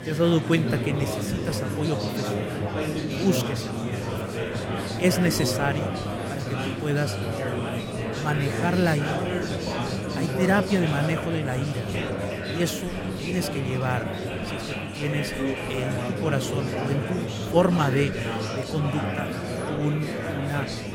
te has dado cuenta que necesitas apoyo profesional busque ese apoyo profesional es necesario para que tú puedas manejar la ira hay terapia de manejo de la ira y eso tienes que llevar si es que tú tienes en tu corazón o en tu forma de de conducta un, una